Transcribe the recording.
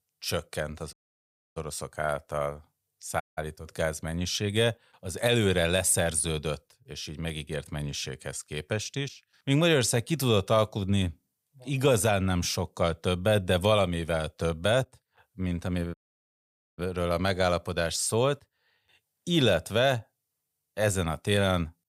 csökkent az oroszok által szállított gáz mennyisége, az előre leszerződött és így megígért mennyiséghez képest is. Még Magyarország ki tudott alkudni igazán nem sokkal többet, de valamivel többet, mint amiről a megállapodás szólt, illetve ezen a téren